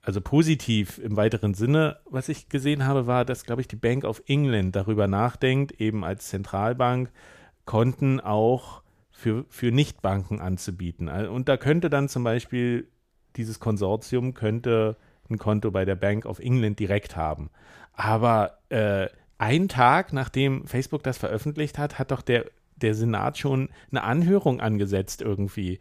also positiv im weiteren Sinne, was ich gesehen habe, war, dass, glaube ich, die Bank of England darüber nachdenkt, eben als Zentralbank Konten auch für, für Nichtbanken anzubieten. Und da könnte dann zum Beispiel dieses Konsortium könnte ein Konto bei der Bank of England direkt haben. Aber äh, ein Tag, nachdem Facebook das veröffentlicht hat, hat doch der, der Senat schon eine Anhörung angesetzt, irgendwie äh,